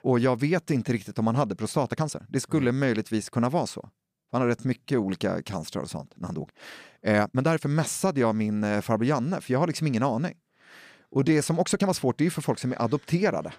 och jag vet inte riktigt om han hade prostatacancer. Det skulle mm. möjligtvis kunna vara så. Han hade rätt mycket olika cancrar och sånt när han dog. Eh, men därför mässade jag min farbror Janne, för jag har liksom ingen aning. Och det som också kan vara svårt det är för folk som är adopterade,